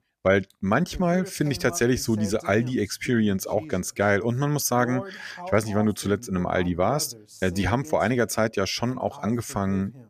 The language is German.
weil manchmal finde ich tatsächlich so diese Aldi-Experience auch ganz geil. Und man muss sagen, ich weiß nicht, wann du zuletzt in einem Aldi warst, die haben vor einiger Zeit ja schon auch angefangen,